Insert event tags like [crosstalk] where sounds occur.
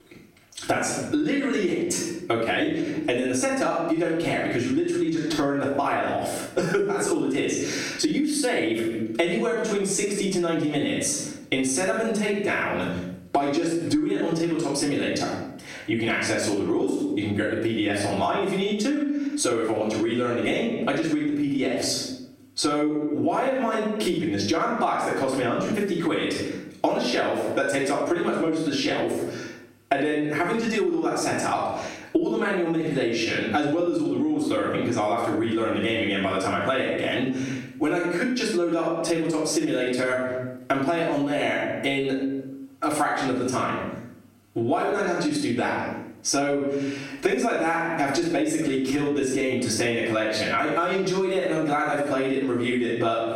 That's literally it. Okay? And then the setup, you don't care because you literally just turn the file off. [laughs] That's all it is. So, you save anywhere between 60 to 90 minutes in setup and takedown by just doing it on Tabletop Simulator. You can access all the rules, you can get the PDFs online if you need to. So, if I want to relearn the game, I just read the PDFs. So, why am I keeping this giant box that cost me 150 quid on a shelf that takes up pretty much most of the shelf and then having to deal with all that setup, all the manual manipulation, as well as all the rules learning? Because I'll have to relearn the game again by the time I play it again, when I could just load up Tabletop Simulator and play it on there in a fraction of the time. Why would I not just do that? So, things like that have just basically killed this game to stay in the collection. I, I enjoyed it and I'm glad I've played it and reviewed it, but